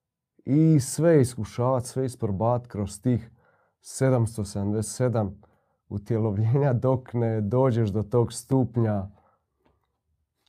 I sve iskušavati, sve isprobati kroz tih 777 utjelovljenja dok ne dođeš do tog stupnja